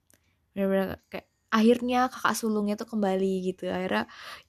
bener kayak akhirnya kakak sulungnya tuh kembali gitu akhirnya